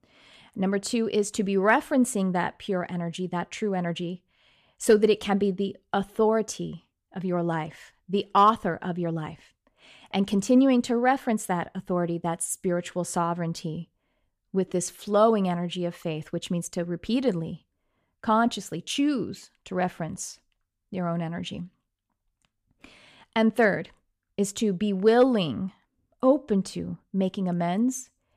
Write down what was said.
Number two is to be referencing that pure energy, that true energy, so that it can be the authority of your life, the author of your life. And continuing to reference that authority, that spiritual sovereignty, with this flowing energy of faith, which means to repeatedly, consciously choose to reference your own energy. And third is to be willing, open to making amends